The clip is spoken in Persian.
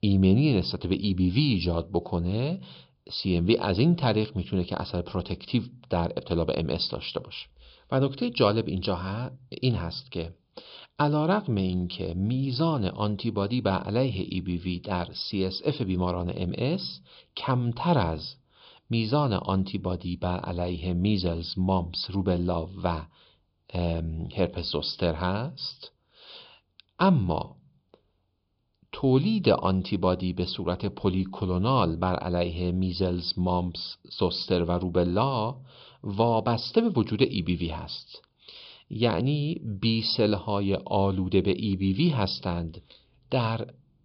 ایمنی نسبت به ای ایجاد بکنه CMV از این طریق میتونه که اثر پروتکتیو در ابتلا به ام داشته باشه و نکته جالب اینجا ها این هست که علی اینکه میزان آنتیبادی به علیه ای در CSF بیماران MS کمتر از میزان آنتیبادی بر علیه میزلز، مامس، روبلا و هرپزوستر هست اما تولید آنتیبادی به صورت پولیکلونال بر علیه میزلز مامس سوستر و روبلا وابسته به وجود ای بی وی هست یعنی بیسل های آلوده به ای بی وی هستند در